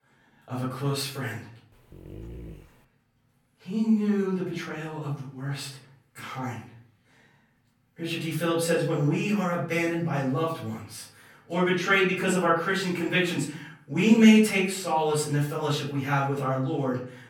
of a close friend, he knew the betrayal of the worst kind. Richard D. E. Phillips says, When we are abandoned by loved ones or betrayed because of our Christian convictions, we may take solace in the fellowship we have with our Lord,